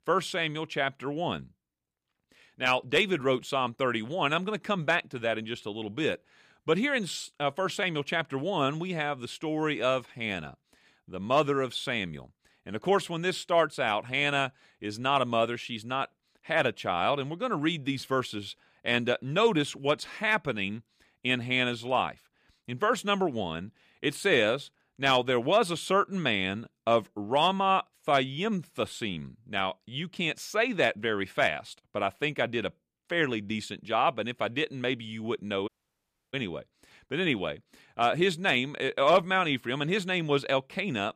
1 samuel chapter 1 now, David wrote Psalm 31. I'm going to come back to that in just a little bit. But here in 1 Samuel chapter 1, we have the story of Hannah, the mother of Samuel. And of course, when this starts out, Hannah is not a mother. She's not had a child. And we're going to read these verses and notice what's happening in Hannah's life. In verse number 1, it says, now, there was a certain man of Ramathayimthasim. Now, you can't say that very fast, but I think I did a fairly decent job. And if I didn't, maybe you wouldn't know anyway. But anyway, uh, his name of Mount Ephraim, and his name was Elkanah,